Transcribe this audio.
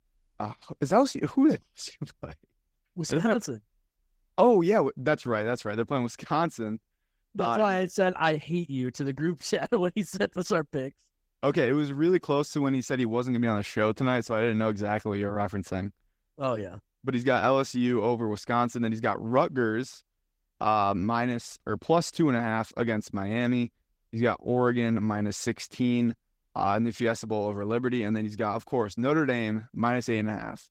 Uh, is LSU who did LSU play? Wisconsin. Oh, yeah. That's right. That's right. They're playing Wisconsin. That's uh, why I said, I hate you to the group chat when he said those our picks. Okay. It was really close to when he said he wasn't going to be on the show tonight. So I didn't know exactly what you're referencing. Oh, yeah. But he's got LSU over Wisconsin. Then he's got Rutgers uh, minus or plus two and a half against Miami. He's got Oregon minus 16 uh, in the Fiesta Bowl over Liberty. And then he's got, of course, Notre Dame minus eight and a half.